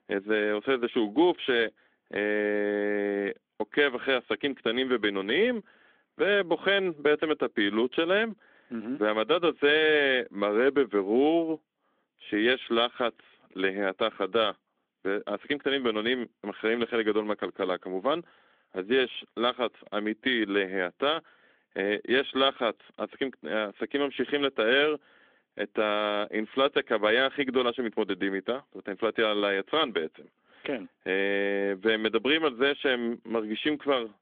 איזה שהוא גוף שעוקב אה, אחרי עסקים קטנים ובינוניים ובוחן בעצם את הפעילות שלהם. והמדד הזה מראה בבירור שיש לחץ להאטה חדה. העסקים קטנים ובינוניים הם אחראים לחלק גדול מהכלכלה כמובן. אז יש לחץ אמיתי להאטה, יש לחץ, עסקים, עסקים ממשיכים לתאר את האינפלציה כבעיה הכי גדולה שמתמודדים איתה, זאת אומרת, האינפלציה על היצרן בעצם. כן. והם מדברים על זה שהם מרגישים כבר